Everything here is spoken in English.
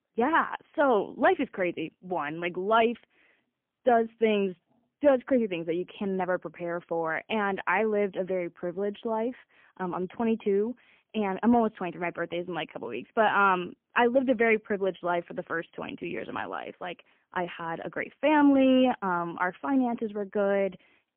Yeah, so life is crazy, one like life. Does things, does crazy things that you can never prepare for. And I lived a very privileged life. Um, I'm 22 and I'm almost 23. My birthday's in like a couple of weeks, but um, I lived a very privileged life for the first 22 years of my life. Like I had a great family, um, our finances were good.